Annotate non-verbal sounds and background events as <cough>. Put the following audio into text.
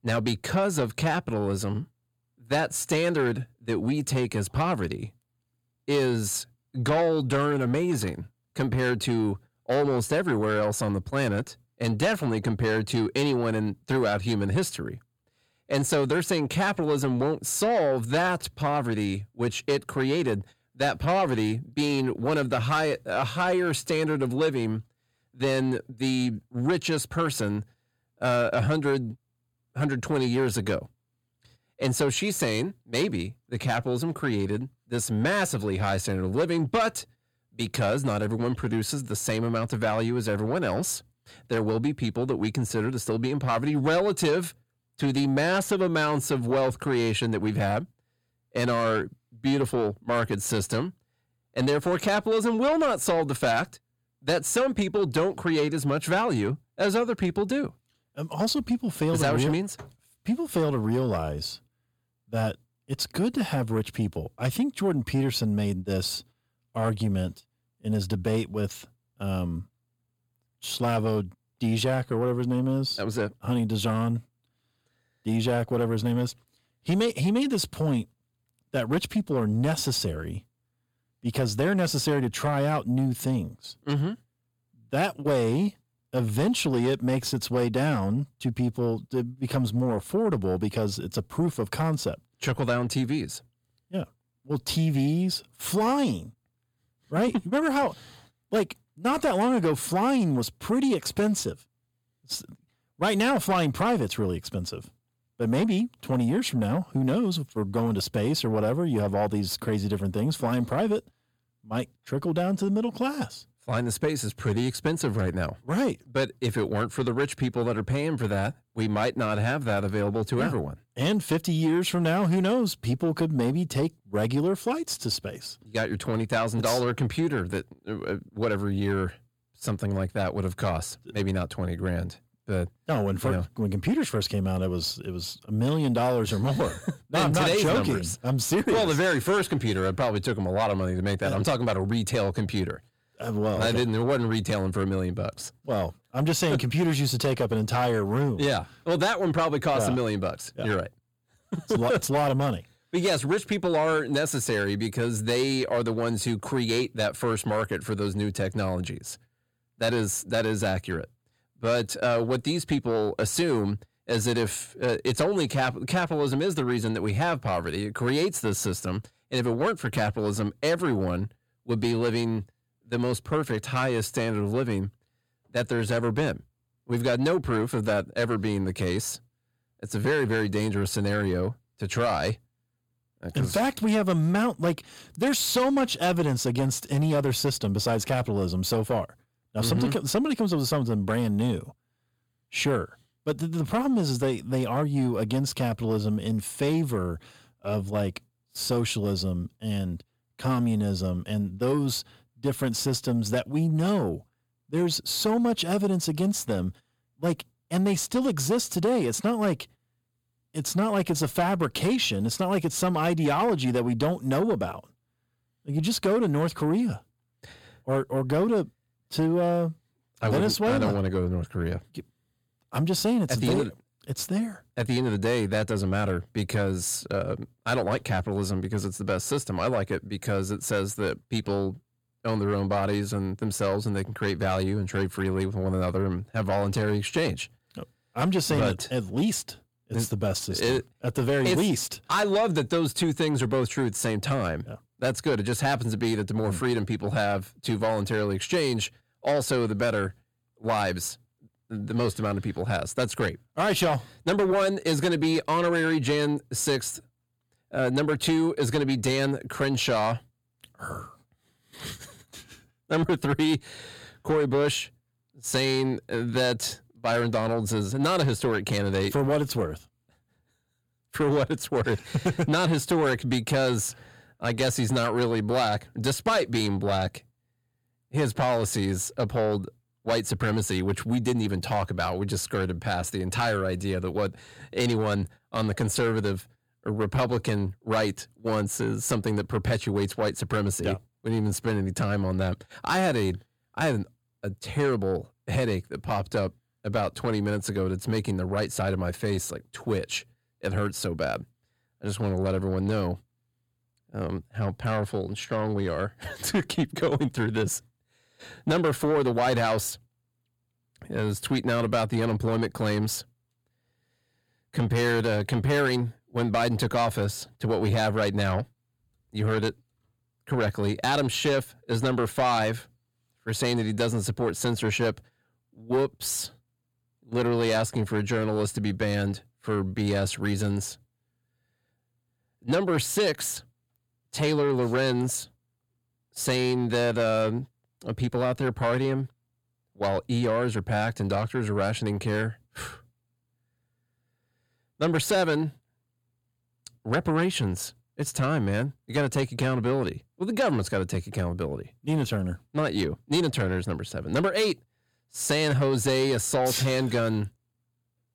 Now, because of capitalism, that standard that we take as poverty is gall-darn amazing compared to almost everywhere else on the planet and definitely compared to anyone in, throughout human history and so they're saying capitalism won't solve that poverty which it created that poverty being one of the high, a higher standard of living than the richest person uh, 100, 120 years ago and so she's saying maybe the capitalism created this massively high standard of living, but because not everyone produces the same amount of value as everyone else, there will be people that we consider to still be in poverty relative to the massive amounts of wealth creation that we've had in our beautiful market system, and therefore capitalism will not solve the fact that some people don't create as much value as other people do. Um, also, people fail. Is to that what real- she means? People fail to realize. That it's good to have rich people. I think Jordan Peterson made this argument in his debate with um, Slavo Dijak or whatever his name is. That was it. A- Honey Dijon Dijak, whatever his name is. He made, he made this point that rich people are necessary because they're necessary to try out new things. Mm-hmm. That way, eventually it makes its way down to people it becomes more affordable because it's a proof of concept trickle down TVs yeah well TVs flying right <laughs> remember how like not that long ago flying was pretty expensive it's, right now flying private's really expensive but maybe 20 years from now who knows if we're going to space or whatever you have all these crazy different things flying private might trickle down to the middle class Flying the space is pretty expensive right now. Right. But if it weren't for the rich people that are paying for that, we might not have that available to yeah. everyone. And 50 years from now, who knows, people could maybe take regular flights to space. You got your $20,000 computer that, uh, whatever year something like that would have cost, maybe not 20 grand. but No, when, first, when computers first came out, it was a million dollars or more. No, <laughs> In I'm not joking. Numbers. I'm serious. Well, the very first computer, it probably took them a lot of money to make that. Yeah. I'm talking about a retail computer. Uh, well, I okay. didn't. There wasn't retailing for a million bucks. Well, I'm just saying computers <laughs> used to take up an entire room. Yeah. Well, that one probably costs yeah. a million bucks. Yeah. You're right. <laughs> it's, a lo- it's a lot of money. But yes, rich people are necessary because they are the ones who create that first market for those new technologies. That is that is accurate. But uh, what these people assume is that if uh, it's only cap- capitalism is the reason that we have poverty, it creates this system, and if it weren't for capitalism, everyone would be living the most perfect highest standard of living that there's ever been we've got no proof of that ever being the case it's a very very dangerous scenario to try in fact we have a mount like there's so much evidence against any other system besides capitalism so far now mm-hmm. something somebody comes up with something brand new sure but the, the problem is is they they argue against capitalism in favor of like socialism and communism and those, different systems that we know. There's so much evidence against them. Like, and they still exist today. It's not like it's not like it's a fabrication. It's not like it's some ideology that we don't know about. you just go to North Korea. Or or go to to uh I Venezuela. I don't want to go to North Korea. I'm just saying it's at the there, end the, it's there. At the end of the day, that doesn't matter because uh, I don't like capitalism because it's the best system. I like it because it says that people own their own bodies and themselves, and they can create value and trade freely with one another and have voluntary exchange. I'm just saying but that at least it's it, the best system. It, at the very least, I love that those two things are both true at the same time. Yeah. That's good. It just happens to be that the more freedom people have to voluntarily exchange, also the better lives the most amount of people has. That's great. All right, y'all. Number one is going to be Honorary Jan Sixth. Uh, number two is going to be Dan Crenshaw. <laughs> Number three, Cory Bush saying that Byron Donalds is not a historic candidate. For what it's worth. For what it's worth. <laughs> not historic because I guess he's not really black. Despite being black, his policies uphold white supremacy, which we didn't even talk about. We just skirted past the entire idea that what anyone on the conservative or Republican right wants is something that perpetuates white supremacy. Yeah. We didn't even spend any time on that. I had a I had an, a terrible headache that popped up about twenty minutes ago. That's making the right side of my face like twitch. It hurts so bad. I just want to let everyone know um, how powerful and strong we are <laughs> to keep going through this. Number four, the White House is tweeting out about the unemployment claims compared uh, comparing when Biden took office to what we have right now. You heard it. Correctly. Adam Schiff is number five for saying that he doesn't support censorship. Whoops. Literally asking for a journalist to be banned for BS reasons. Number six, Taylor Lorenz saying that uh, people out there party him while ERs are packed and doctors are rationing care. <sighs> number seven, reparations. It's time, man. You got to take accountability. Well, the government's got to take accountability. Nina Turner. Not you. Nina Turner is number seven. Number eight, San Jose assault handgun